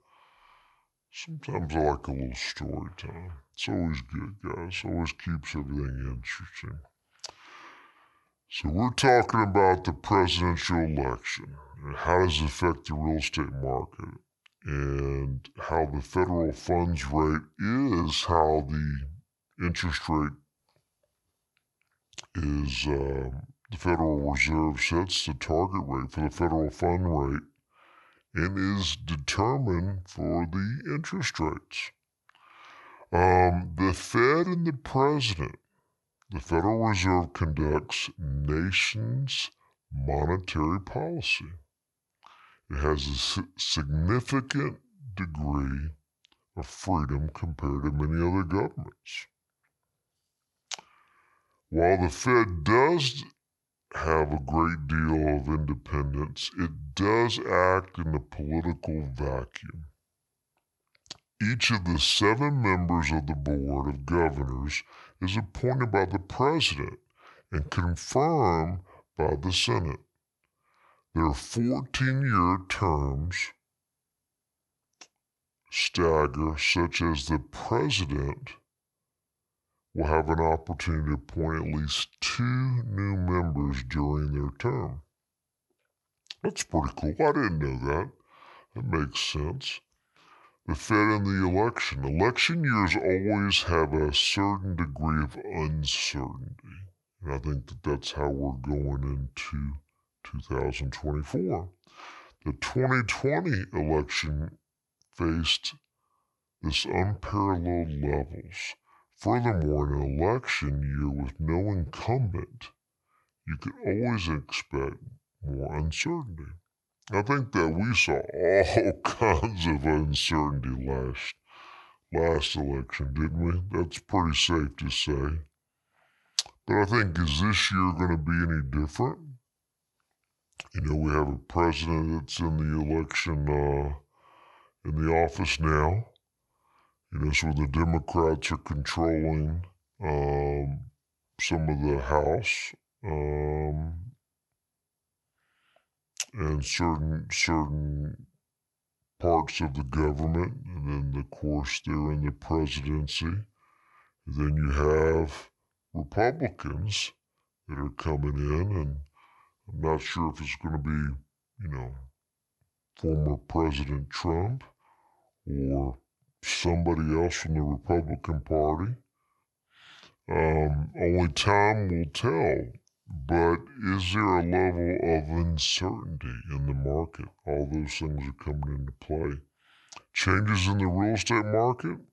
sometimes I like a little story time. It's always good, guys. It's always keeps everything interesting. So we're talking about the presidential election and how does it affect the real estate market and how the federal funds rate is how the interest rate is um, the federal reserve sets the target rate for the federal fund rate and is determined for the interest rates. Um, the Fed and the president, the Federal Reserve conducts nation's monetary policy. It has a significant degree of freedom compared to many other governments. While the Fed does have a great deal of independence, it does act in a political vacuum. Each of the seven members of the Board of Governors is appointed by the President and confirmed by the Senate. Their 14 year terms stagger, such as the President. Will have an opportunity to appoint at least two new members during their term. That's pretty cool. I didn't know that. That makes sense. The Fed in the election. Election years always have a certain degree of uncertainty, and I think that that's how we're going into 2024. The 2020 election faced this unparalleled levels. Furthermore, in an election year with no incumbent, you can always expect more uncertainty. I think that we saw all kinds of uncertainty last. Last election, didn't we? That's pretty safe to say. But I think is this year going to be any different? You know, we have a president that's in the election uh in the office now. You know, so the Democrats are controlling um, some of the House um, and certain certain parts of the government, and then of course they're in the presidency. And then you have Republicans that are coming in. And I'm not sure if it's gonna be, you know, former President Trump or somebody else from the Republican Party um, only time will tell but is there a level of uncertainty in the market? all those things are coming into play. Changes in the real estate market